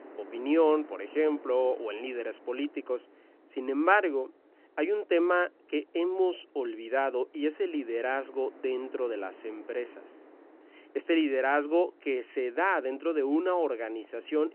opinión, por ejemplo, o en líderes políticos. Sin embargo, hay un tema que hemos olvidado y es el liderazgo dentro de las empresas. Este liderazgo que se da dentro de una organización